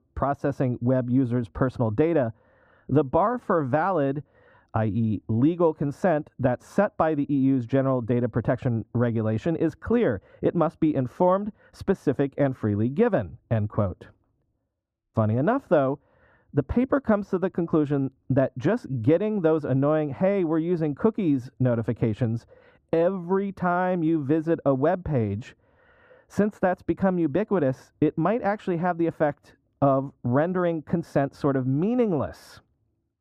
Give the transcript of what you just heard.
processing web users' personal data, The bar for valid, i.e., legal consent that's set by the EU's general data protection regulation is clear. It must be informed, specific, and freely given. Funny enough, though, the paper comes to the conclusion that just getting those annoying, hey, we're using cookies notifications every time you visit a web page, since that's become ubiquitous, it might actually have the effect of rendering consent sort of meaningless.